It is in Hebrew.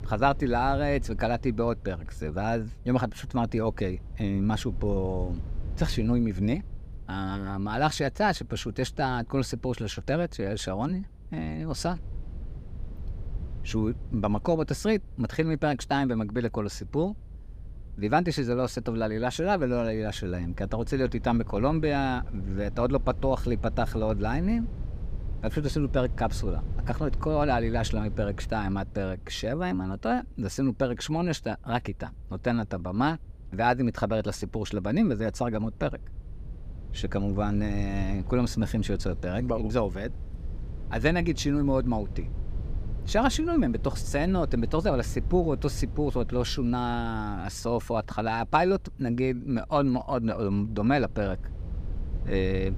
חזרתי לארץ וקלטתי בעוד פרק זה, ואז יום אחד פשוט אמרתי, אוקיי, משהו פה צריך שינוי מבנה. המהלך שיצא, שפשוט יש את כל הסיפור של השוטרת, של שרוני, שרון, עושה. שהוא במקור בתסריט, מתחיל מפרק 2 ומקביל לכל הסיפור. והבנתי שזה לא עושה טוב לעלילה שלה ולא לעלילה שלהם. כי אתה רוצה להיות איתם בקולומביה, ואתה עוד לא פתוח להיפתח לעוד לא ליינים, ופשוט עשינו פרק קפסולה. לקחנו את כל העלילה שלה מפרק 2 עד פרק 7, אם אני לא טועה, ועשינו פרק 8 שאתה רק איתה. נותן לה את הבמה, ואז היא מתחברת לסיפור של הבנים, וזה יצר גם עוד פרק. שכמובן, כולם שמחים שיוצא לפרק, אם זה עובד. אז זה נגיד שינוי מאוד מהותי. שאר השינויים הם בתוך סצנות, הם בתוך זה, אבל הסיפור הוא אותו סיפור, זאת אומרת, לא שונה הסוף או ההתחלה. הפיילוט, נגיד, מאוד מאוד מאוד דומה לפרק.